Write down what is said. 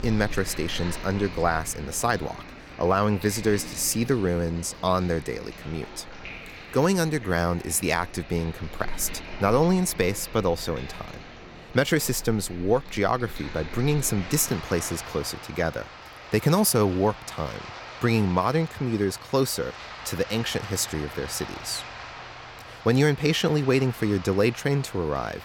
in metro stations under glass in the sidewalk, allowing visitors to see the ruins on their daily commute. Going underground is the act of being compressed, not only in space, but also in time. Metro systems warp geography by bringing some distant places closer together. They can also warp time, bringing modern commuters closer to the ancient history of their cities. When you're impatiently waiting for your delayed train to